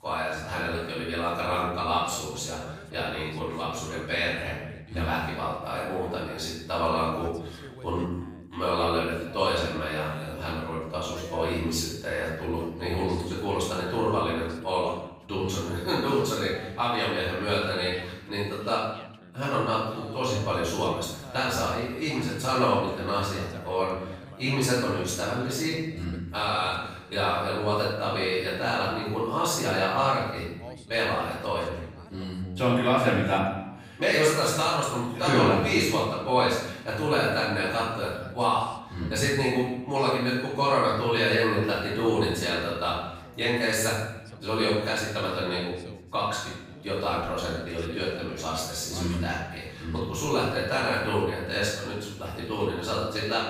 ajan, ja sitten hänelläkin oli vielä aika rankka lapsuus, ja, ja niin kuin lapsuuden perhe, ja mm. väkivaltaa ja muuta, niin sitten tavallaan kun... kun me ollaan löydetty toisemme ja, ja hän on ruvennut uskoa ihmisyyteen ja tullut niin hullu, se kuulostaa niin turvallinen olo Dutsonin mm. aviomiehen myötä. Niin, niin tota, hän on nauttinut tosi paljon Suomesta. Täällä mm. saa ihmiset sanoa, miten asiat on. Ihmiset on ystävällisiä mm. ää, ja, ja luotettavia. Ja täällä niin kuin asia ja arki pelaa ja toimii. Mm. Se on kyllä asia, mitä. Me ei osata sitä arvostaa, mutta kun on ollut viisi vuotta pois ja tulee tänne ja katsoo, että vau. Wow. Mm. Ja sitten niin kuin mullakin nyt kun korona tuli ja jengiltä lähti duunit siellä tota, jenkeissä, se oli joku käsittämätön niin kuin 20 jotain prosenttia oli työttömyysaste siis mm. yhtäkkiä. Mm. Mutta kun sun lähtee tänään duunia että Esko nyt sun lähti duuni, niin sä